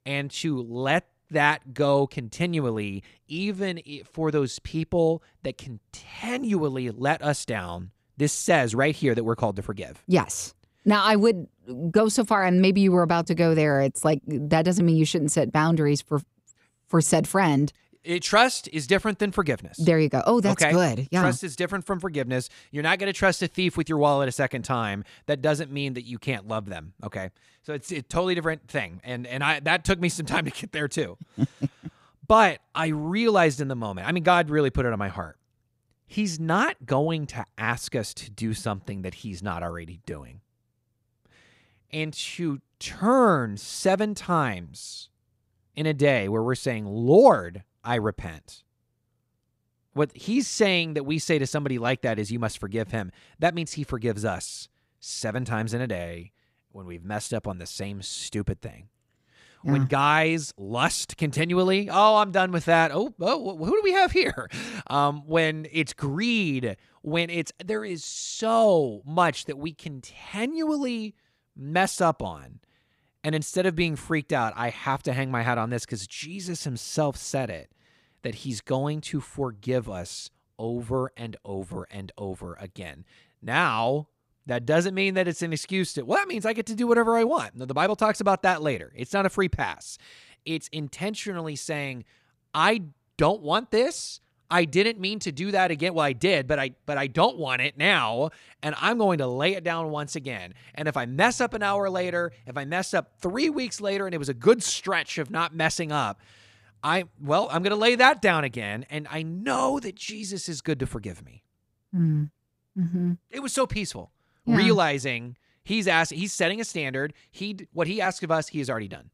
and to let that go continually even for those people that continually let us down this says right here that we're called to forgive yes now i would go so far and maybe you were about to go there it's like that doesn't mean you shouldn't set boundaries for for said friend Trust is different than forgiveness. There you go. Oh, that's okay? good. Yeah. Trust is different from forgiveness. You're not going to trust a thief with your wallet a second time. That doesn't mean that you can't love them. Okay. So it's a totally different thing. And, and I that took me some time to get there too. but I realized in the moment, I mean, God really put it on my heart. He's not going to ask us to do something that he's not already doing. And to turn seven times in a day where we're saying, Lord. I repent. What he's saying that we say to somebody like that is, you must forgive him. That means he forgives us seven times in a day when we've messed up on the same stupid thing. Yeah. When guys lust continually, oh, I'm done with that. Oh, oh who do we have here? Um, when it's greed, when it's there is so much that we continually mess up on. And instead of being freaked out, I have to hang my hat on this because Jesus himself said it that he's going to forgive us over and over and over again. Now, that doesn't mean that it's an excuse to, well, that means I get to do whatever I want. Now, the Bible talks about that later. It's not a free pass, it's intentionally saying, I don't want this. I didn't mean to do that again. Well, I did, but I but I don't want it now, and I'm going to lay it down once again. And if I mess up an hour later, if I mess up three weeks later, and it was a good stretch of not messing up, I well, I'm going to lay that down again. And I know that Jesus is good to forgive me. Mm-hmm. It was so peaceful yeah. realizing He's asking, He's setting a standard. He what He asked of us, He has already done.